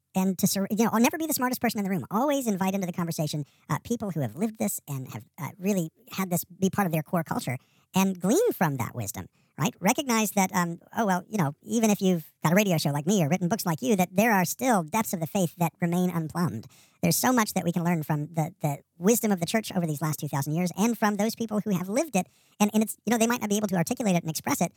And to, sur- you know, I'll never be the smartest person in the room. Always invite into the conversation uh, people who have lived this and have uh, really had this be part of their core culture and glean from that wisdom, right? Recognize that, um, oh, well, you know, even if you've, Got a radio show like me, or written books like you. That there are still depths of the faith that remain unplumbed. There's so much that we can learn from the the wisdom of the church over these last two thousand years, and from those people who have lived it. And and it's you know they might not be able to articulate it and express it